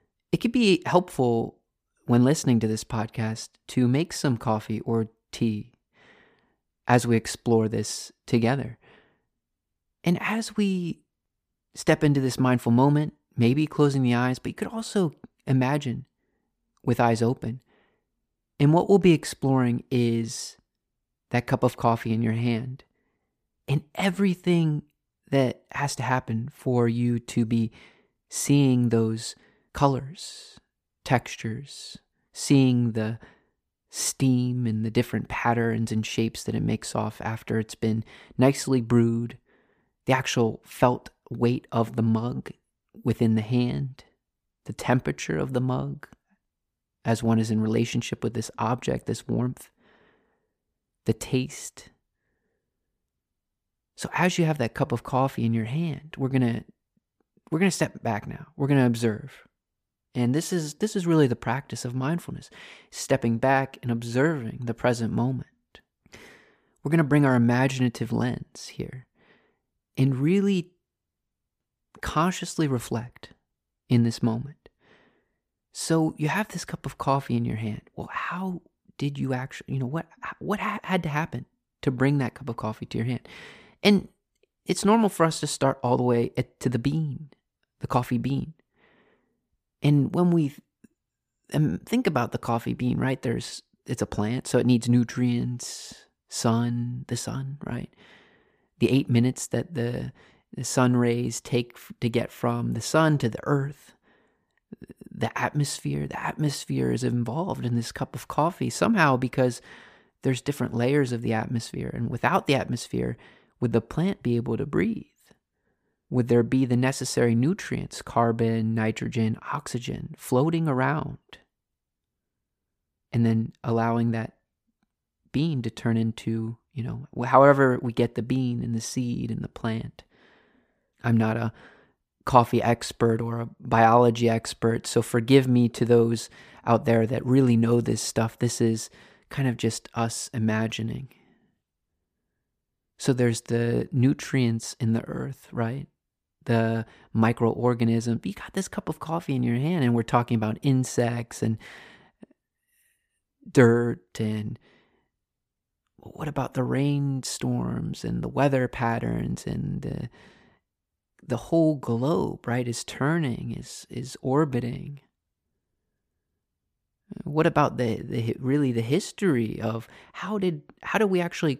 It could be helpful when listening to this podcast to make some coffee or tea as we explore this together. And as we step into this mindful moment, maybe closing the eyes, but you could also imagine with eyes open. And what we'll be exploring is that cup of coffee in your hand and everything that has to happen for you to be seeing those colors, textures, seeing the steam and the different patterns and shapes that it makes off after it's been nicely brewed, the actual felt weight of the mug within the hand, the temperature of the mug as one is in relationship with this object this warmth the taste so as you have that cup of coffee in your hand we're going to we're going to step back now we're going to observe and this is this is really the practice of mindfulness stepping back and observing the present moment we're going to bring our imaginative lens here and really consciously reflect in this moment so you have this cup of coffee in your hand. Well, how did you actually, you know, what what ha- had to happen to bring that cup of coffee to your hand? And it's normal for us to start all the way at, to the bean, the coffee bean. And when we th- and think about the coffee bean, right? There's it's a plant, so it needs nutrients, sun, the sun, right? The eight minutes that the, the sun rays take f- to get from the sun to the earth. The atmosphere, the atmosphere is involved in this cup of coffee somehow because there's different layers of the atmosphere. And without the atmosphere, would the plant be able to breathe? Would there be the necessary nutrients, carbon, nitrogen, oxygen, floating around? And then allowing that bean to turn into, you know, however we get the bean and the seed and the plant. I'm not a. Coffee expert or a biology expert. So forgive me to those out there that really know this stuff. This is kind of just us imagining. So there's the nutrients in the earth, right? The microorganism. You got this cup of coffee in your hand, and we're talking about insects and dirt. And what about the rainstorms and the weather patterns and the the whole globe, right, is turning, is, is orbiting. What about the, the really the history of how, did, how do we actually